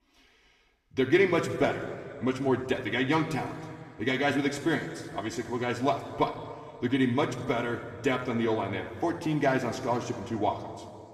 they're getting much better. much more depth. they got young talent. they got guys with experience. obviously, a couple guys left, but they're getting much better depth on the o-line. they have 14 guys on scholarship and two walk-ons.